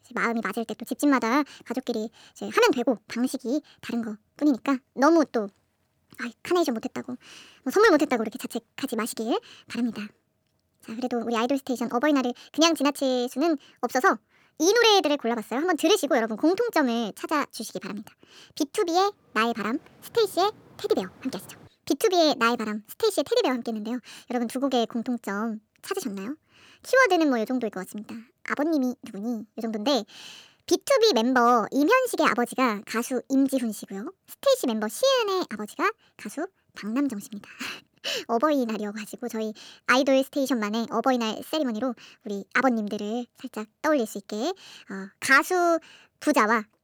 이제 마음이 맞을 때또 집집마다 가족끼리 이제 하면 되고 방식이 다른 거뿐이니까 너무 또 아이 카네이션 못했다고 뭐 선물 못했다고 그렇게 자책하지 마시길 바랍니다. 자 그래도 우리 아이돌 스테이션 어버이날을 그냥 지나칠 수는 없어서. 이 노래들을 골라봤어요. 한번 들으시고 여러분 공통점을 찾아 주시기 바랍니다. 비투비의 나의 바람, 스테이 시의 테디베어 함께 하시죠. 비투비의 나의 바람, 스테이 시의 테디베어 함께 했는데요 여러분 두 곡의 공통점 찾으셨나요? 키워드는 뭐요 정도일 것 같습니다. 아버님이 누구니? 요 정도인데 비투비 멤버 임현식의 아버지가 가수 임지훈 씨고요. 스테이시 멤버 시은의 아버지가 가수 박남정씨입니다. 어버이날이어가지고 저희 아이돌 스테이션만의 어버이날 세리머니로 우리 아버님들을 살짝 떠올릴 수 있게 어, 가수 부자와